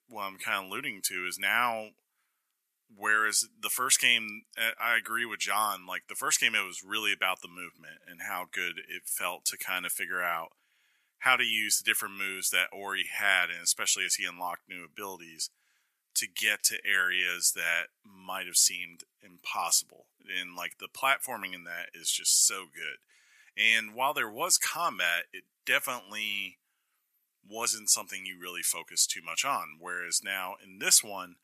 well, I'm kind of alluding to is now, whereas the first game, I agree with John, like the first game, it was really about the movement and how good it felt to kind of figure out how to use the different moves that Ori had, and especially as he unlocked new abilities to get to areas that might have seemed impossible. And like the platforming in that is just so good. And while there was combat, it Definitely wasn't something you really focused too much on. Whereas now in this one,